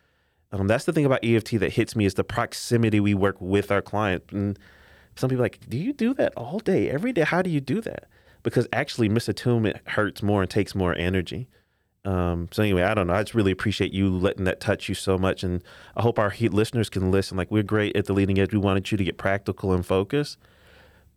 Um, that's the thing about EFT that hits me is the proximity we work with our clients. And some people are like, do you do that all day, every day? How do you do that? Because actually, misattunement hurts more and takes more energy. Um, so anyway, I don't know. I just really appreciate you letting that touch you so much, and I hope our heat listeners can listen. Like we're great at the leading edge. We wanted you to get practical and focused.